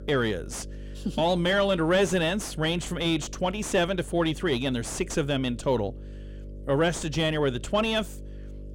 areas. All Maryland residents ranged from age 27 to 43. Again, there's six of them in total. Arrested January the 20th.